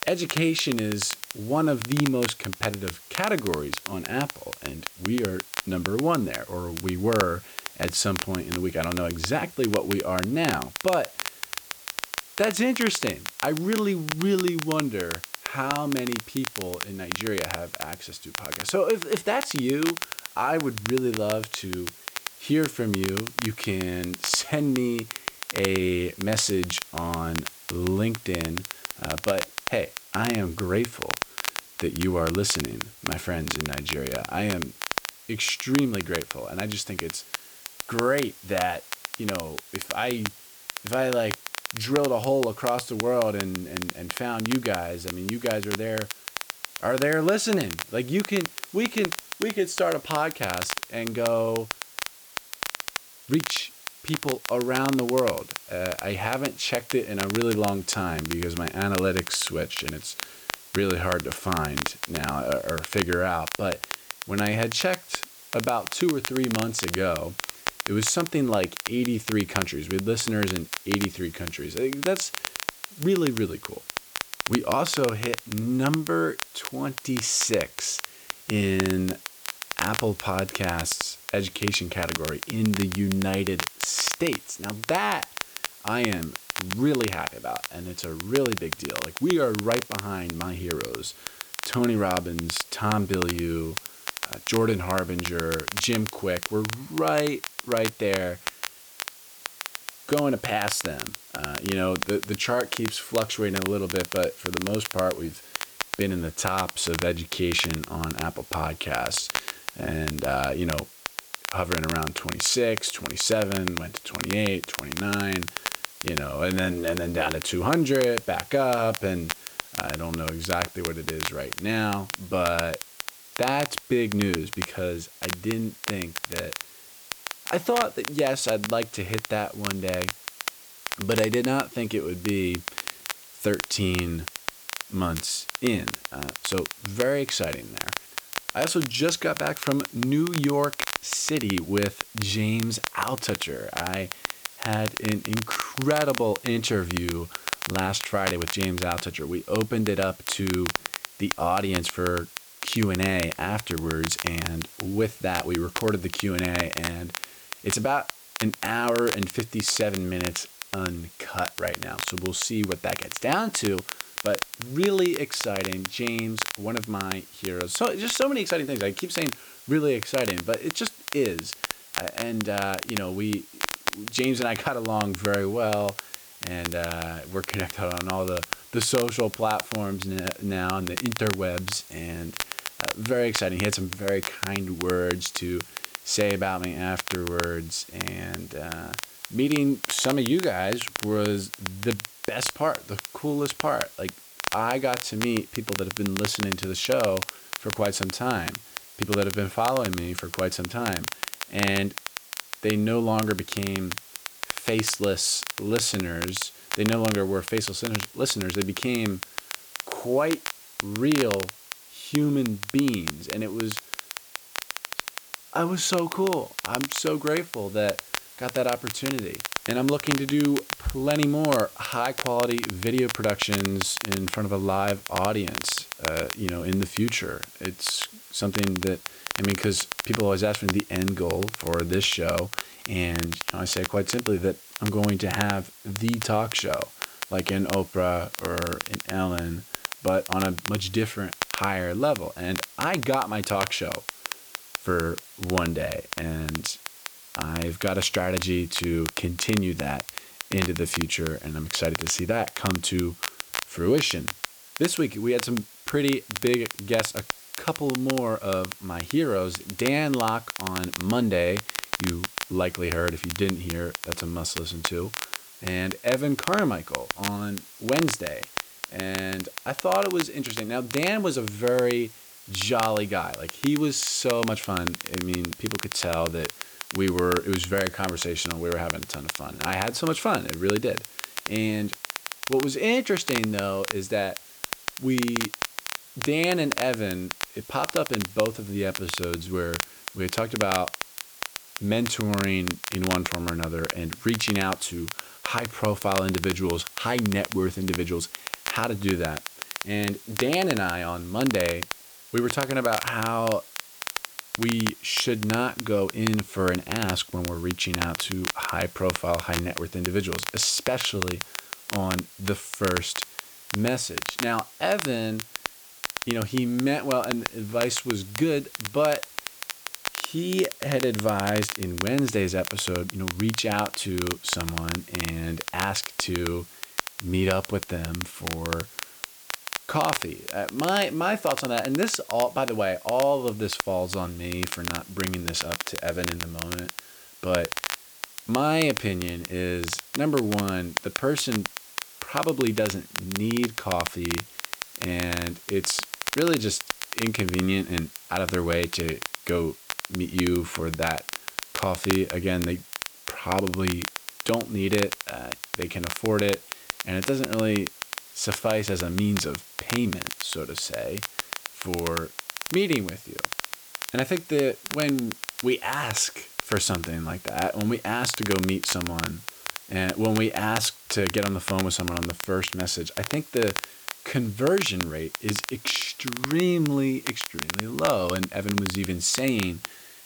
education is one of the most competitive categories on apple, and we are number one there, or we were at some point in the week. i don't know exactly what we are now, but that's interesting. i really, really wonder how many people in nigeria have access to podcasts. so if, if that's you, i would really love to hear from you. you can send me a message on LinkedIn. Uh, But hey, I am grateful that you are listening, my friends in Nigeria. I am extremely grateful. And I just think it's great that, you know, if I, if I like drilled a hole across the world and, and, and found you guys, I mean, you guys are there, are there listening. Like you can, we can, we could start a podcast and go reach. People around the world. Uh, I haven't checked it in a really long time because my analytics switched and it's really hard to find now or, or figure out. But when I had checked about two or three months ago, it was something like 83 countries. We had listeners in 83 countries. That's really, really cool. We also hit number 26 in. Apple Podcasts education category in the United States. Now, that I am really happy about, and it's a really big deal. Like, we are right behind my heroes Tony Robbins, Tom Billie, uh, Jordan Harbinger, Jim Quick. We're right, right there going to pass them. Uh, you know, the, the chart keeps fluctuating a little bit, but for the most part, we've been in the tops of education on Apple Podcasts and uh, you know hovering around 26 27 went to 28 29 you know and then and then down to 200 back up and i don't know exactly what it is right now but that's big news because i didn't think that i thought that yes i'd like to hit that one day but i did not think it would be 13 months in uh, so very exciting there I also just got back from New York City with James Altucher. I had an incredible interview last Friday with James Altucher. We opened it up to the audience for Q&A afterwards and with that we recorded the Q&A and it's about an hour and 57 minutes uncut right now. So we'll see what that gets down to. But really exciting. James, one of my heroes. So, just so many exciting things. I keep saying really exciting, but it just is. Uh, and, uh, you know, we, James and I got along very well and uh, we're connected on all the, the social platforms now and in the interwebs and uh, very exciting. He had some very kind words to say about me afterwards. And uh, meeting some of you guys was the best part the coolest part like i got to meet people that have been listening to the show for quite some time people that have been following me for quite some time and they no longer became faceless listeners they no longer were faceless listeners they became quite real human beings and it was i was so cool i'm so grateful that I got that opportunity and I'm looking to do plenty more high-quality video productions in front of a live audience. Uh, you know, in the future, it's something that I mean because people always ask me the end goal for this show, and you know, I say quite simply that I'm going to have the talk show like in Oprah or in Ellen, but on a much different, higher level. And I got my talk show for one day, and. I've got a strategy to continue that into the future, and I'm excited to see that come to fruition. This week, we had some pretty big guests, a couple more of my heroes. Dan Locke on Monday, you likely heard. If you didn't hear, that's a must listen to. And Evan Carmichael on Wednesday. And I thought it was interesting. Now, Dan was a very Jolly guy. Like he was so much fun. I mean, people could tell that we were, it was very conversational. We were having a ton of fun. And I had so much fun. It really did. And what was interesting though is that we, Dan and Evan, it popped up in both of the episodes where we had talked about mentoring in one form or another and reaching out to high profile individuals, high net worth individuals, how to do that. And Dan and I on Monday, we were talking about how we should not go in for an ask when we're reaching out to high profile, high net worth individuals, especially on the first message. Now, Evan, you know, he meant well, and the advice was good, but he had advised in Wednesday's episode, you know, reach out to someone and ask to meet up with them for coffee uh, my my thoughts on that and this all by the way all of this falls on me for not bringing this up to evan in the moment but my opinion is number one the person probably doesn't need coffee and it's really just inconvenient and out of their way to go meet you for that coffee again they probably don't need it uh, they can afford it and it doesn't really Suffice as a means of payment, so to say, for meeting with you. And I think that when we ask for something like that, when we ask to go meet someone, and when we ask to get on the phone with someone on the first message, I think the conversion rate is extremely, extremely low. And Evan was even saying